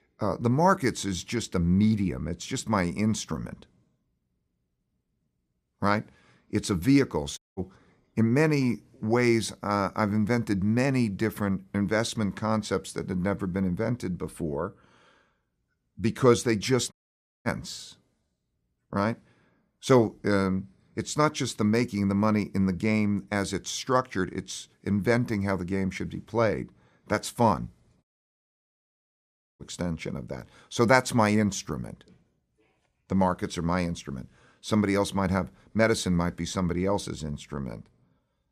the markets is just a medium. It's just my instrument, right? It's a vehicle. So, in many ways, uh, I've invented many different investment concepts that had never been invented before. Because they just sense, right? So, um, it's not just the making the money in the game as it's structured. It's inventing how the game should be played. That's fun. extension of that. So that's my instrument. The markets are my instrument. Somebody else might have medicine might be somebody else's instrument.